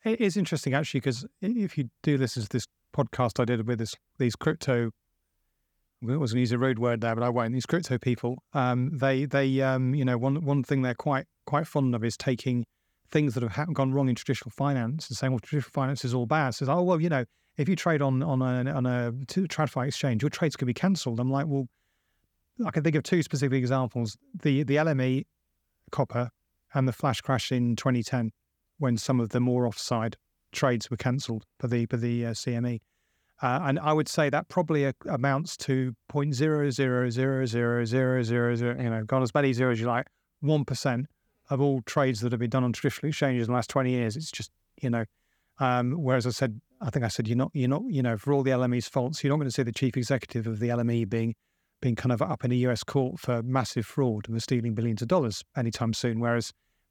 It is interesting actually because if you do this, as this podcast I did with this these crypto, well, I was going to use a rude word there, but I won't. These crypto people, um, they they um, you know one one thing they're quite quite fond of is taking things that have gone wrong in traditional finance and saying well traditional finance is all bad. Says so like, oh well you know if you trade on on a, on a tradfi exchange your trades could be cancelled. I'm like well, I can think of two specific examples: the the LME copper and the flash crash in 2010. When some of the more offside trades were cancelled for the for the uh, CME. Uh, and I would say that probably uh, amounts to 0.000000, 000, 000, 000 you know, gone as many zeros as you like, 1% of all trades that have been done on traditional exchanges in the last 20 years. It's just, you know. Um, whereas I said, I think I said, you're not, you're not, you know, for all the LME's faults, you're not going to see the chief executive of the LME being, being kind of up in a US court for massive fraud and for stealing billions of dollars anytime soon. Whereas,